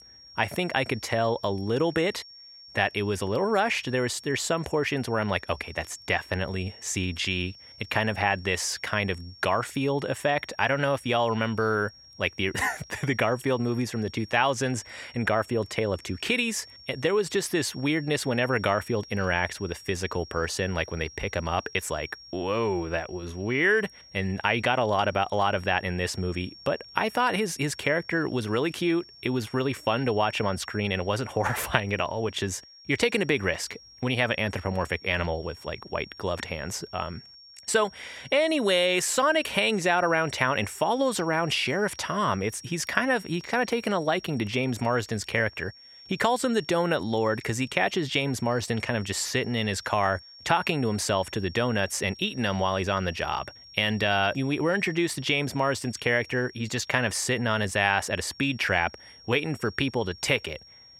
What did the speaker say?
I think I could tell a little bit that it was a little rushed there was there's some portions where I'm like okay that's definitely cg it kind of had this kind of garfield effect i don't know if y'all remember like the the Garfield movies from the 2000s and Garfield: Tale of Two Kitties, there was just this weirdness whenever Garfield interacts with a physical person. Like when they pick him up, it's like, whoa, that was weird. And I got a lot about a lot of that in this movie. But I thought his his character was really cute. It was really fun to watch him on screen, and it wasn't horrifying at all, which is you're taking a big risk when you have an anthropomorphic animal with like white gloved hands. Um, so anyway, Sonic hangs out around town and follows around Sheriff Tom. It's, he's, kind of, he's kind of taken a liking to James Marsden's character. He calls him the Donut Lord because he catches James Marsden kind of just sitting in his car, talking to himself to the donuts and eating them while he's on the job. And uh, we're introduced to James Marsden's character. He's just kind of sitting on his ass at a speed trap waiting for people to ticket.